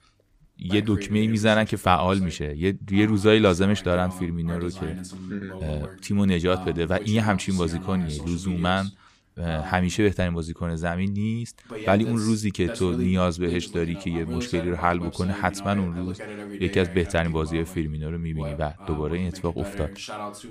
یه دکمه میزنن که فعال میشه یه روزایی لازمش دارن فیرمینو رو که تیمو نجات بده و این همچین بازیکنیه لزومن همیشه بهترین بازیکن زمین نیست ولی اون روزی که تو نیاز بهش داری که یه مشکلی رو حل بکنه حتما اون روز یکی از بهترین بازی های فیرمینا رو میبینی و دوباره این اتفاق افتاد